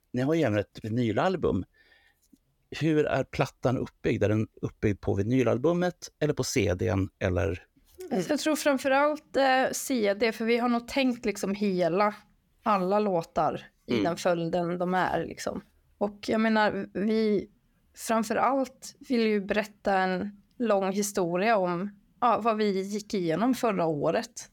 ni har ju även ett vinylalbum. Hur är plattan uppbyggd? Är den uppbyggd på vinylalbumet eller på cdn? Eller Mm. Så jag tror framförallt allt eh, det för vi har nog tänkt liksom hela alla låtar i mm. den följden de är. Liksom. Och jag menar, vi framför allt vill ju berätta en lång historia om ah, vad vi gick igenom förra året.